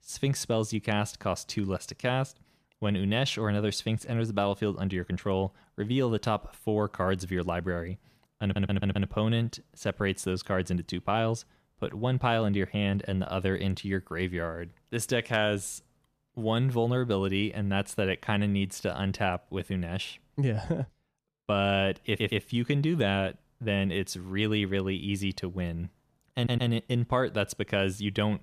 Sphinx spells you cast cost two less to cast. When Unesh or another Sphinx enters the battlefield under your control, reveal the top four cards of your library. An opponent separates those cards into two piles. Put one pile into your hand and the other into your graveyard. This deck has one vulnerability, and that's that it kind of needs to untap with Unesh. Yeah. but if you can do that, then it's really, really easy to win. And in part, that's because you don't